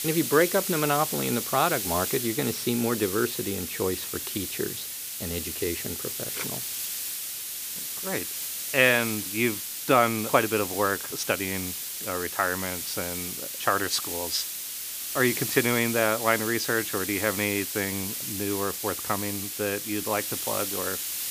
And if you break up the monopoly in the product market, you're going to see more diversity and choice for teachers and education professionals. Great. And you've done quite a bit of work studying uh, retirements and charter schools. Are you continuing that line of research, or do you have anything new or forthcoming that you'd like to plug, or